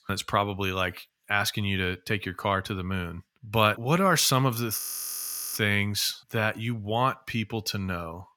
It's probably like asking you to take your car to the moon. But what are some of the things that you want people to know?